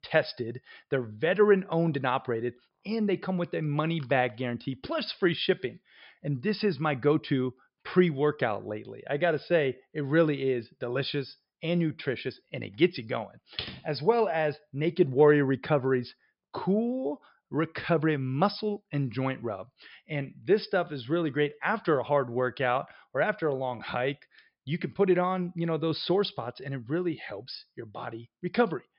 tested they're veteran owned and operated and they come with a money back guarantee plus free shipping and this is my go-to pre-workout lately i gotta say it really is delicious and nutritious, and it gets you going, as well as Naked Warrior Recoveries Cool Recovery Muscle and Joint Rub, and this stuff is really great after a hard workout or after a long hike. You can put it on, you know, those sore spots, and it really helps your body recovery.